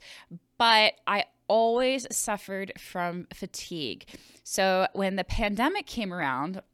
but I always suffered from fatigue so when the pandemic came around